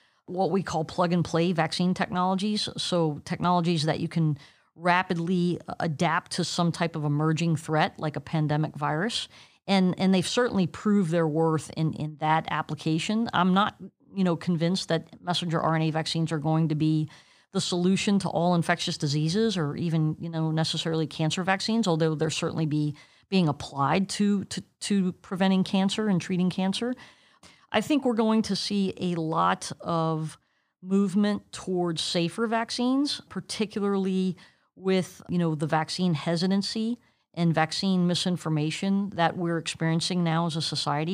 what we call plug and play vaccine technologies, so technologies that you can rapidly adapt to some type of emerging threat like a pandemic virus and, and they've certainly proved their worth in, in that application. I'm not, you know, convinced that messenger RNA vaccines are going to be the solution to all infectious diseases or even, you know, necessarily cancer vaccines, although they're certainly be being applied to, to, to preventing cancer and treating cancer. I think we're going to see a lot of movement towards safer vaccines, particularly with you know the vaccine hesitancy and vaccine misinformation that we're experiencing now as a